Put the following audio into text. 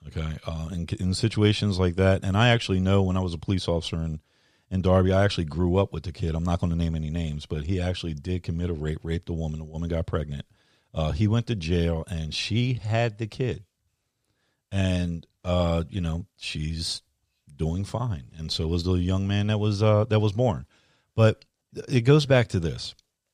uh, in, in situations like that, and I actually know when I was a police officer in in Darby, I actually grew up with the kid. I'm not going to name any names, but he actually did commit a rape, raped a woman, the woman got pregnant, uh, he went to jail, and she had the kid, and uh you know she's doing fine and so was the young man that was uh, that was born but it goes back to this